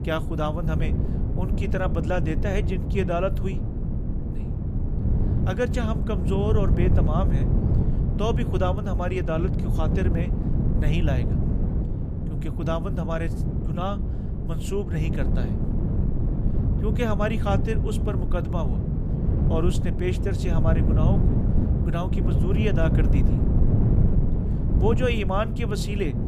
کیا خداون ہمیں ان کی طرح بدلا دیتا ہے جن کی عدالت ہوئی نہیں اگرچہ ہم کمزور اور بے تمام ہیں تو بھی خداون ہماری عدالت کی خاطر میں نہیں لائے گا کیونکہ خداون ہمارے گناہ منسوب نہیں کرتا ہے کیونکہ ہماری خاطر اس پر مقدمہ ہوا اور اس نے پیشتر سے ہمارے گناہوں کو گناہوں کی مزدوری ادا کر دی تھی وہ جو ایمان کے وسیلے